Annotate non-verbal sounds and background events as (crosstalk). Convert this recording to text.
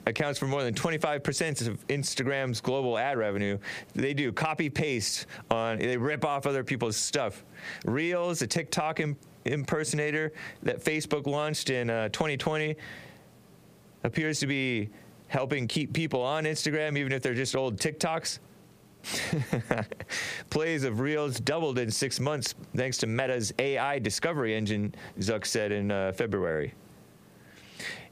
accounts for more than 25% of Instagram's global ad revenue. They do copy paste on, they rip off other people's stuff. Reels, a TikTok impersonator that Facebook launched in uh, 2020, appears to be helping keep people on Instagram, even if they're just old TikToks. (laughs) plays of reels doubled in 6 months thanks to meta's ai discovery engine zuck said in uh, february